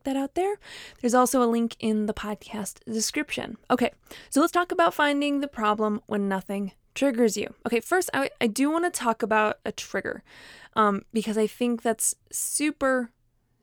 that out there. There's also a link in the podcast description. Okay, so let's talk about finding the problem when nothing triggers you. Okay, first, I, I do want to talk about a trigger um, because I think that's super,